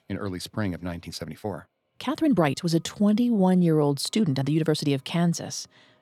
in early spring of 1974. Catherine Bright was a 21-year-old student at the University of Kansas.